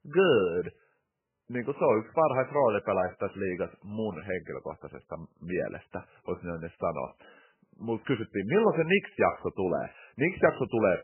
good. Niin se on yksi parhaista roolipelaista tässä liigassa mun henkilökohtaisesta mielestä, voiko ne sanoa. Mut kysyttiin, milloin se Nix-jakso tulee. Nix-jakso tulee